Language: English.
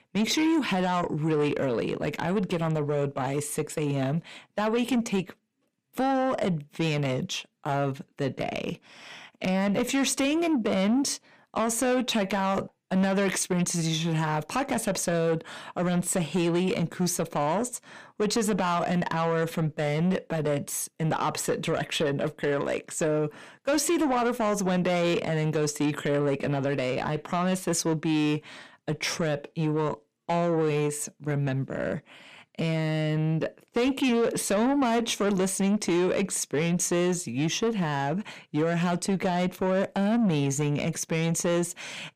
make sure you head out really early. Like I would get on the road by 6 a.m. That way you can take full advantage of the day. And if you're staying in Bend, also check out. Another experiences you should have podcast episode around Sahali and Coosa Falls, which is about an hour from Bend, but it's in the opposite direction of Crater Lake. So go see the waterfalls one day and then go see Crater Lake another day. I promise this will be a trip you will always remember. And Thank you so much for listening to Experiences You Should Have, your how to guide for amazing experiences.